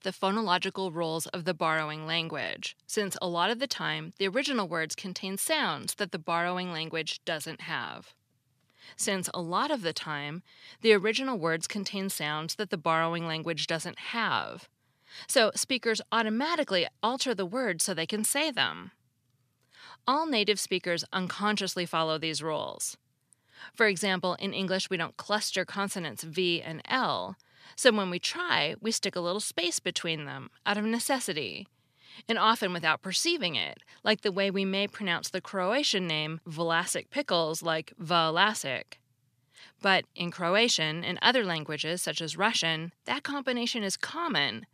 the phonological rules of the borrowing language, since a lot of the time the original words contain sounds that the borrowing language doesn't have. Since a lot of the time, the original words contain sounds that the borrowing language doesn't have. So, speakers automatically alter the words so they can say them. All native speakers unconsciously follow these rules. For example, in English we don't cluster consonants V and L, so when we try we stick a little space between them out of necessity, and often without perceiving it, like the way we may pronounce the Croatian name Vlasic pickles, like Vlasic. But in Croatian and other languages, such as Russian, that combination is common.